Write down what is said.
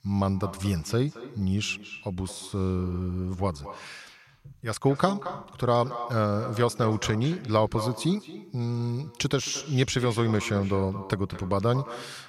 mandat więcej niż obóz władzy. Jaskółka, która wiosnę uczyni dla opozycji, czy też nie przywiązujmy się do tego typu badań,